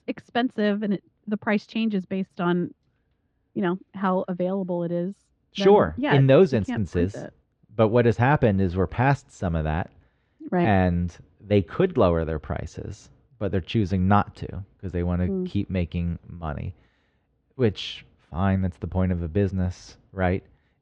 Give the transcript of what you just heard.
expensive and it, the price changes based on, you know, how available it is. Sure, then, yeah, in those instances. But what has happened is we're past some of that, right? And they could lower their prices, but they're choosing not to because they want to mm. keep making money. Which, fine, that's the point of a business, right?